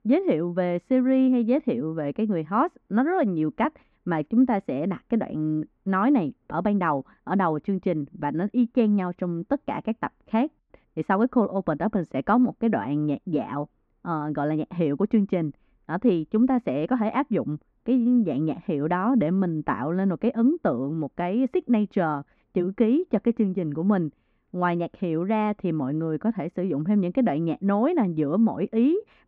giới thiệu về series hay giới thiệu về cái người host nó rất là nhiều cách mà chúng ta sẽ đặt cái đoạn nói này ở ban đầu ở đầu chương trình và nó y chang nhau trong tất cả các tập khác thì sau cái cold open đó mình sẽ có một cái đoạn nhạc dạo uh, gọi là nhạc hiệu của chương trình đó thì chúng ta sẽ có thể áp dụng cái dạng nhạc hiệu đó để mình tạo lên một cái ấn tượng một cái signature chữ ký cho cái chương trình của mình Ngoài nhạc hiệu ra thì mọi người có thể sử dụng thêm những cái đoạn nhạc nối là giữa mỗi ý